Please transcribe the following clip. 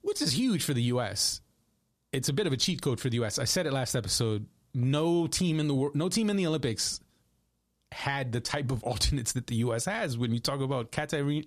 which is huge for the us it's a bit of a cheat code for the us i said it last episode no team in the world no team in the olympics had the type of alternates that the US has. When you talk about Katari-